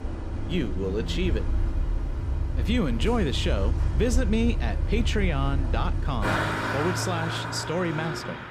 you will achieve it. If you enjoy the show, visit me at patreon.com forward slash storymaster.